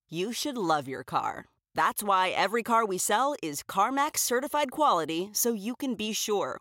you should love your car. That's why every car we sell is CarMax certified quality so you can be sure